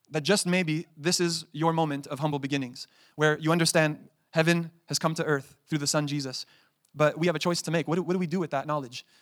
that just maybe this is your moment of humble beginnings where you understand heaven has come to earth through the Son Jesus. But we have a choice to make. What do, what do we do with that knowledge?